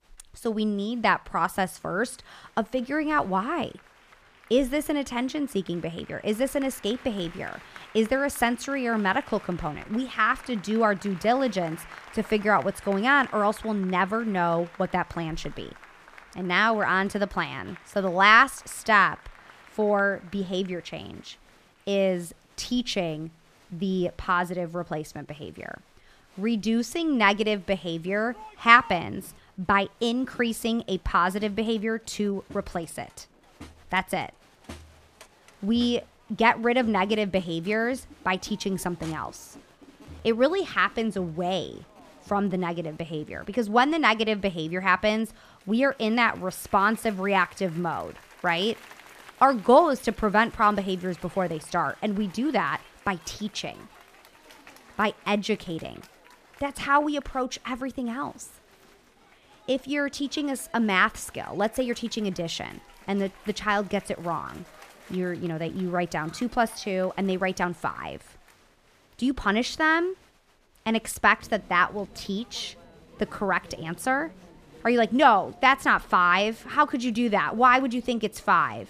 So we need that process first of figuring out why. Is this an attention seeking behavior? Is this an escape behavior? Is there a sensory or medical component? We have to do our due diligence to figure out what's going on, or else we'll never know what that plan should be. And now we're on to the plan. So the last step for behavior change is teaching. The positive replacement behavior. Reducing negative behavior happens by increasing a positive behavior to replace it. That's it. We get rid of negative behaviors by teaching something else. It really happens away from the negative behavior because when the negative behavior happens, we are in that responsive reactive mode, right? Our goal is to prevent problem behaviors before they start. And we do that. By teaching, by educating. that's how we approach everything else. If you're teaching us a, a math skill, let's say you're teaching addition and the, the child gets it wrong, you're, you know that you write down two plus two and they write down five. Do you punish them and expect that that will teach the correct answer? Are you like, "No, that's not five. How could you do that? Why would you think it's